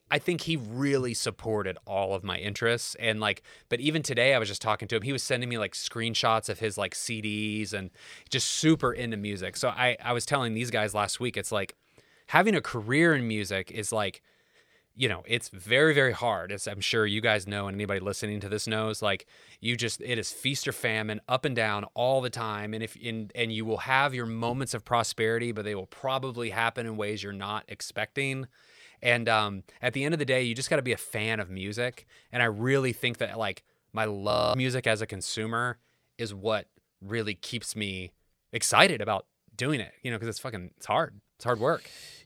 i think he really supported all of my interests and like but even today i was just talking to him he was sending me like screenshots of his like cds and just super into music so i i was telling these guys last week it's like having a career in music is like You know it's very very hard. As I'm sure you guys know, and anybody listening to this knows, like you just it is feast or famine, up and down all the time. And if in and you will have your moments of prosperity, but they will probably happen in ways you're not expecting. And um, at the end of the day, you just got to be a fan of music. And I really think that like my love music as a consumer is what really keeps me excited about doing it. You know, because it's fucking it's hard it's hard work